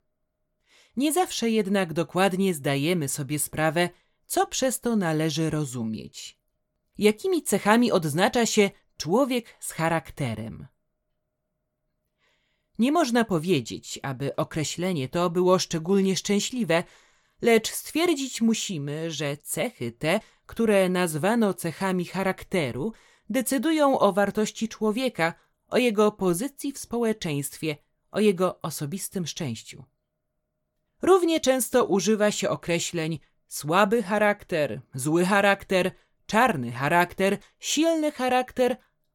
Nie zawsze jednak dokładnie zdajemy sobie sprawę, co przez to należy rozumieć. Jakimi cechami odznacza się człowiek z charakterem? Nie można powiedzieć, aby określenie to było szczególnie szczęśliwe, Lecz stwierdzić musimy, że cechy te, które nazwano cechami charakteru, decydują o wartości człowieka, o jego pozycji w społeczeństwie, o jego osobistym szczęściu. Równie często używa się określeń słaby charakter, zły charakter, czarny charakter, silny charakter,